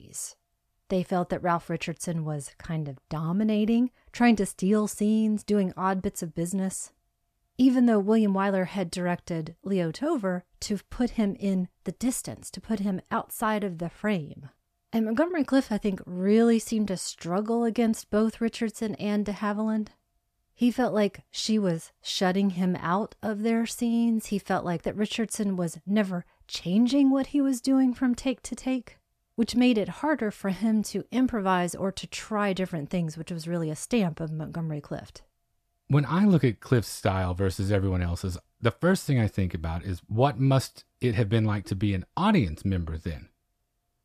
They felt that Ralph Richardson was kind of dominating, trying to steal scenes, doing odd bits of business, even though William Wyler had directed Leo Tover to put him in the distance, to put him outside of the frame. And Montgomery Cliff, I think, really seemed to struggle against both Richardson and de Havilland. He felt like she was shutting him out of their scenes. He felt like that Richardson was never changing what he was doing from take to take, which made it harder for him to improvise or to try different things, which was really a stamp of Montgomery Clift. When I look at Clift's style versus everyone else's, the first thing I think about is what must it have been like to be an audience member then.